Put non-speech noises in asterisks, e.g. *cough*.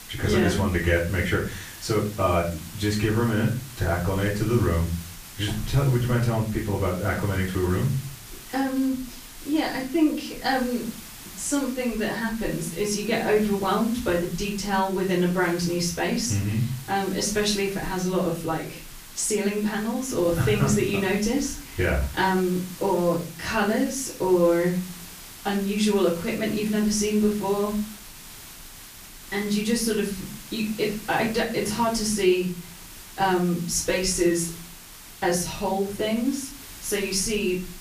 because yeah. I just wanted to get, make sure. So uh, just give her a minute to acclimate to the room. Would you, tell, would you mind telling people about acclimating to a room? Um, yeah, I think um, something that happens is you get overwhelmed by the detail within a brand new space, mm-hmm. um, especially if it has a lot of like ceiling panels or things *laughs* that you notice. Yeah. Um, or, colours or unusual equipment you've never seen before and you just sort of you it I, it's hard to see um spaces as whole things so you see